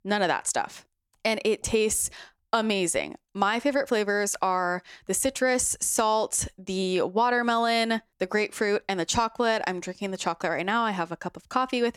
none of that stuff. And it tastes Amazing, my favorite flavors are the citrus, salt, the watermelon, the grapefruit, and the chocolate. I'm drinking the chocolate right now. I have a cup of coffee